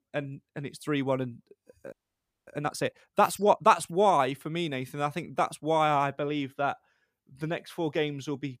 and, and it's 3-1 and and that's it that's what that's why for me Nathan I think that's why I believe that the next four games will be